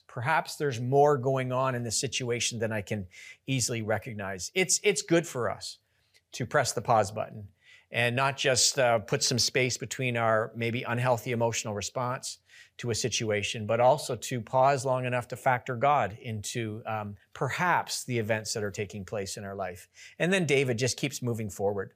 Perhaps there's more going on in the situation than I can easily recognize. It's, it's good for us to press the pause button and not just uh, put some space between our maybe unhealthy emotional response to a situation, but also to pause long enough to factor God into um, perhaps the events that are taking place in our life. And then David just keeps moving forward.